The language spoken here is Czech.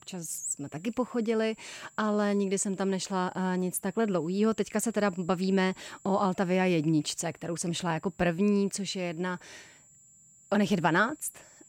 jsme taky pochodili, ale nikdy jsem tam nešla nic takhle dlouhýho. Teďka se teda bavíme o Altavia jedničce, kterou jsem šla jako první, což je jedna, ona je dvanáct,